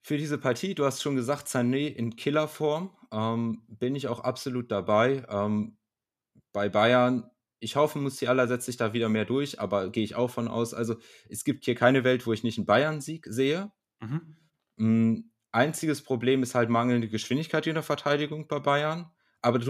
Für diese Partie, du hast schon gesagt, Sané in Killerform. Ähm, bin ich auch absolut dabei. Ähm, bei Bayern, ich hoffe, muss die Aller sich da wieder mehr durch, aber gehe ich auch von aus, also es gibt hier keine Welt, wo ich nicht einen Bayern-Sieg sehe. Mhm. Einziges Problem ist halt mangelnde Geschwindigkeit in der Verteidigung bei Bayern. Aber